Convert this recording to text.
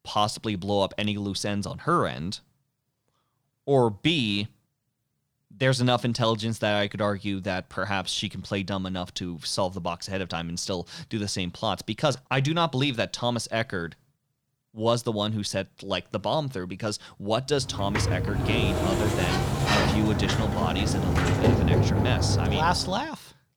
possibly blow up any loose ends on her end, or B, there's enough intelligence that I could argue that perhaps she can play dumb enough to solve the box ahead of time and still do the same plots. Because I do not believe that Thomas Eckerd was the one who set like the bomb through, because what does Thomas Eckerd gain other than a few additional bodies and a little bit of an extra mess? I the mean last laugh.